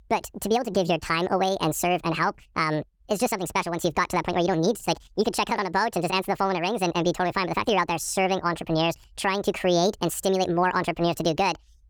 but to be able to give your time away and serve and help um is just something special once you've got to that point where you don't need to, like you could check out on a boat and just answer the phone when it rings and, and be totally fine. But the fact that you're out there serving entrepreneurs, trying to create and stimulate more entrepreneurs to do good,